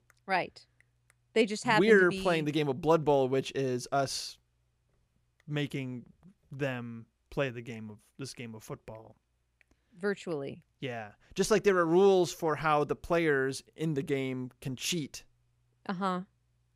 right? They just have we're to be... playing the game of blood bowl, which is us making them play the game of this game of football virtually yeah, just like there are rules for how the players in the game can cheat uh-huh